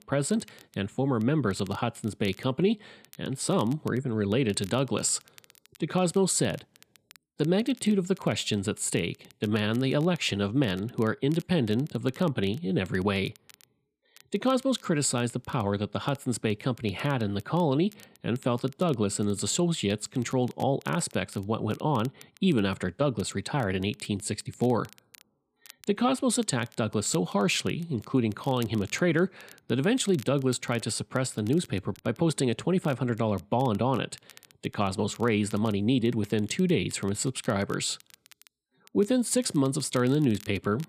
present and former members of the Hudson's Bay Company, and some were even related to Douglas. De Cosmos said, the magnitude of the questions at stake demand the election of men who are independent of the company in every way. De Cosmos criticized the power that the Hudson's Bay Company had in the colony and felt that Douglas and his associates controlled all aspects of what went on even after Douglas retired in eighteen sixty four De Cosmos attacked Douglas so harshly, including calling him a traitor, that eventually Douglas tried to suppress the newspaper by posting a twenty five hundred dollars bond on it. De Cosmos raised the money needed within two days from his subscribers. Within six months of starting the newspaper,